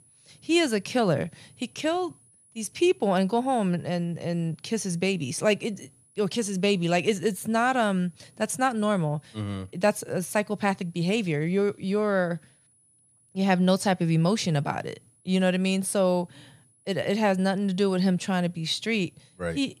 He is a killer. He killed. These people and go home and, and, and kiss his babies like it, or kiss his baby like it's, it's not um that's not normal, mm-hmm. that's a psychopathic behavior. You are you're you have no type of emotion about it. You know what I mean? So, it, it has nothing to do with him trying to be street.